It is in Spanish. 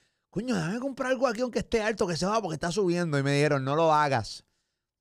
coño, déjame comprar algo aquí aunque esté alto, que se va porque está subiendo. Y me dijeron, no lo hagas,